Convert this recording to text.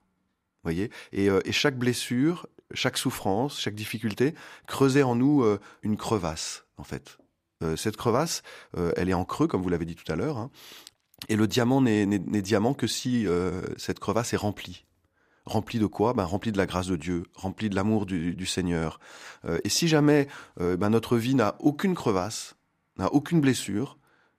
voyez? Et, euh, et chaque blessure, chaque souffrance, chaque difficulté creusait en nous euh, une crevasse, en fait. Euh, cette crevasse, euh, elle est en creux, comme vous l'avez dit tout à l'heure. Hein, et le diamant n'est, n'est, n'est diamant que si euh, cette crevasse est remplie rempli de quoi ben rempli de la grâce de Dieu rempli de l'amour du, du Seigneur euh, et si jamais euh, ben notre vie n'a aucune crevasse n'a aucune blessure